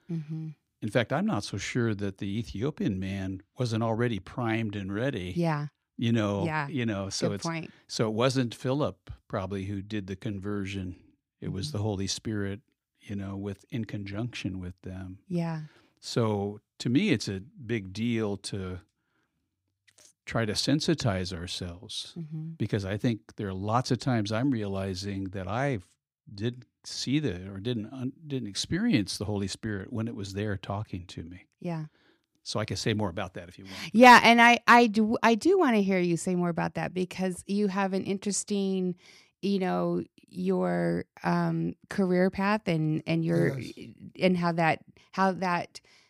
Mm-hmm. In fact, I'm not so sure that the Ethiopian man wasn't already primed and ready. Yeah. You know, yeah. You know, so Good it's, point. so it wasn't Philip probably who did the conversion. It mm-hmm. was the Holy Spirit, you know, with in conjunction with them. Yeah. So to me, it's a big deal to. Try to sensitize ourselves mm-hmm. because I think there are lots of times I'm realizing that I didn't see the or didn't, un, didn't experience the Holy Spirit when it was there talking to me. Yeah. So I can say more about that if you want. Yeah. And I, I do, I do want to hear you say more about that because you have an interesting, you know, your um, career path and, and, your, yes. and how, that, how that